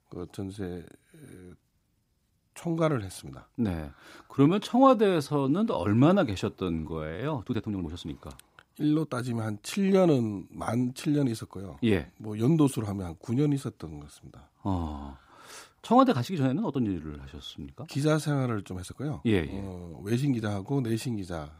그 전세 총괄을 했습니다 네, 그러면 청와대에서는 얼마나 계셨던 거예요 두 대통령을 모셨으니까 일로 따지면 한 (7년은) 만 (7년) 있었고요 예. 뭐 연도수로 하면 (9년) 있었던 것 같습니다. 어. 청와대 가시기 전에는 어떤 일을 하셨습니까? 기자 생활을 좀 했었고요. 예. 예. 어, 외신 기자하고 내신 기자